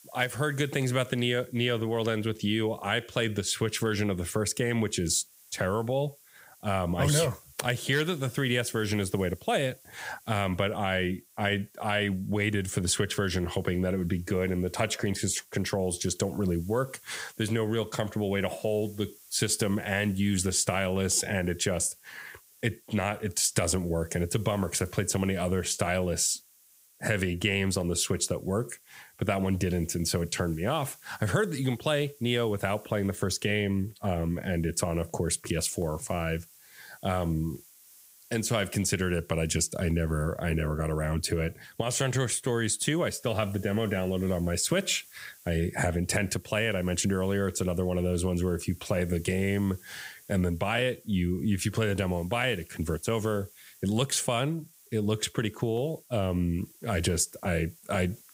I've heard good things about the Neo, Neo The World Ends With You. I played the Switch version of the first game, which is terrible. Um, oh, I, no. I hear that the 3DS version is the way to play it, um, but I, I I waited for the switch version, hoping that it would be good, and the touchscreen c- controls just don't really work. There's no real comfortable way to hold the system and use the stylus, and it just it not it just doesn't work, and it's a bummer because I' have played so many other stylus, heavy games on the switch that work, but that one didn't, and so it turned me off. I've heard that you can play Neo without playing the first game, um, and it's on of course, PS four or five. Um, and so I've considered it, but I just, I never, I never got around to it. Monster Hunter Stories 2, I still have the demo downloaded on my Switch. I have intent to play it. I mentioned earlier, it's another one of those ones where if you play the game and then buy it, you, if you play the demo and buy it, it converts over. It looks fun. It looks pretty cool. Um, I just, I, I,